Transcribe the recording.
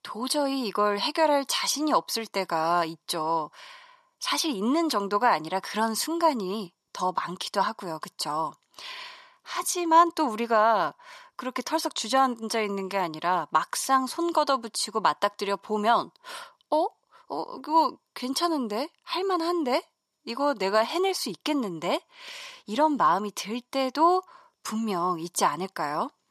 도저히 이걸 해결할 자신이 없을 때가 있죠. 사실 있는 정도가 아니라 그런 순간이 더 많기도 하고요. 그렇죠. 하지만 또 우리가 그렇게 털썩 주저앉아 있는 게 아니라 막상 손 걷어붙이고 맞닥뜨려 보면, 어? 어, 이거 괜찮은데? 할만한데? 이거 내가 해낼 수 있겠는데? 이런 마음이 들 때도 분명 있지 않을까요?